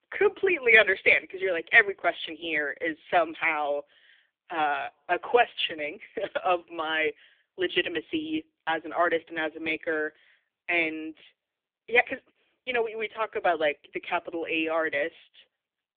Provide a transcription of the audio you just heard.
completely understand because you're like every question here is somehow uh a questioning of my legitimacy as an artist and as a maker and yeah because you know we, we talk about like the capital a artist